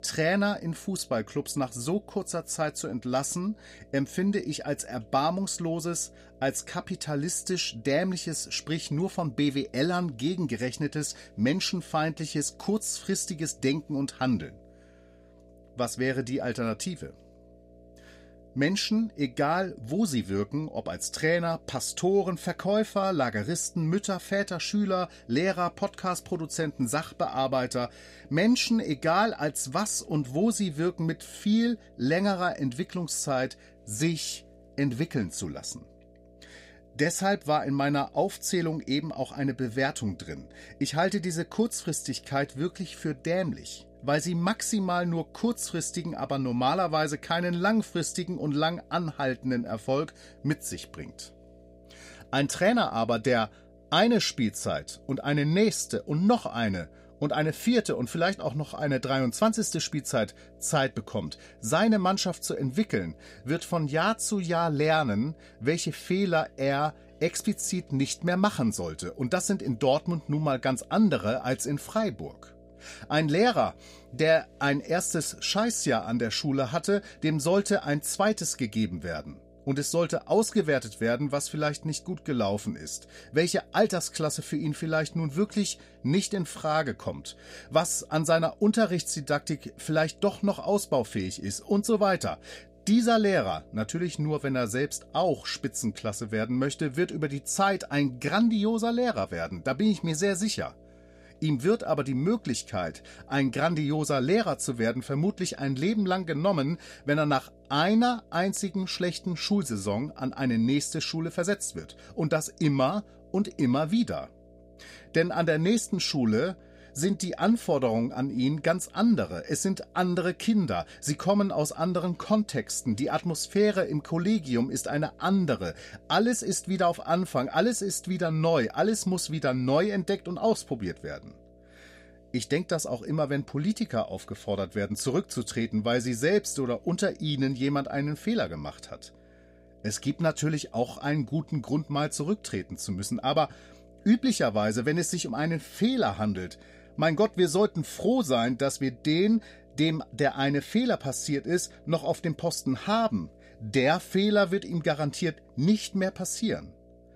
Trainer in Fußballclubs nach so kurzer Zeit zu entlassen, empfinde ich als erbarmungsloses, als kapitalistisch dämliches, sprich nur von BWLern gegengerechnetes, menschenfeindliches, kurzfristiges Denken und Handeln. Was wäre die Alternative? Menschen egal wo sie wirken, ob als Trainer, Pastoren, Verkäufer, Lageristen, Mütter, Väter, Schüler, Lehrer, Podcast-Produzenten, Sachbearbeiter, Menschen egal als was und wo sie wirken mit viel längerer Entwicklungszeit sich entwickeln zu lassen. Deshalb war in meiner Aufzählung eben auch eine Bewertung drin. Ich halte diese Kurzfristigkeit wirklich für dämlich, weil sie maximal nur kurzfristigen, aber normalerweise keinen langfristigen und lang anhaltenden Erfolg mit sich bringt. Ein Trainer aber, der eine Spielzeit und eine nächste und noch eine und eine vierte und vielleicht auch noch eine 23. Spielzeit Zeit bekommt, seine Mannschaft zu entwickeln, wird von Jahr zu Jahr lernen, welche Fehler er explizit nicht mehr machen sollte. Und das sind in Dortmund nun mal ganz andere als in Freiburg. Ein Lehrer, der ein erstes Scheißjahr an der Schule hatte, dem sollte ein zweites gegeben werden. Und es sollte ausgewertet werden, was vielleicht nicht gut gelaufen ist, welche Altersklasse für ihn vielleicht nun wirklich nicht in Frage kommt, was an seiner Unterrichtsdidaktik vielleicht doch noch ausbaufähig ist und so weiter. Dieser Lehrer natürlich nur, wenn er selbst auch Spitzenklasse werden möchte, wird über die Zeit ein grandioser Lehrer werden, da bin ich mir sehr sicher ihm wird aber die möglichkeit ein grandioser lehrer zu werden vermutlich ein leben lang genommen wenn er nach einer einzigen schlechten schulsaison an eine nächste schule versetzt wird und das immer und immer wieder denn an der nächsten schule sind die Anforderungen an ihn ganz andere. Es sind andere Kinder. Sie kommen aus anderen Kontexten. Die Atmosphäre im Kollegium ist eine andere. Alles ist wieder auf Anfang. Alles ist wieder neu. Alles muss wieder neu entdeckt und ausprobiert werden. Ich denke das auch immer, wenn Politiker aufgefordert werden, zurückzutreten, weil sie selbst oder unter ihnen jemand einen Fehler gemacht hat. Es gibt natürlich auch einen guten Grund, mal zurücktreten zu müssen. Aber üblicherweise, wenn es sich um einen Fehler handelt, mein Gott, wir sollten froh sein, dass wir den, dem der eine Fehler passiert ist, noch auf dem Posten haben. Der Fehler wird ihm garantiert nicht mehr passieren.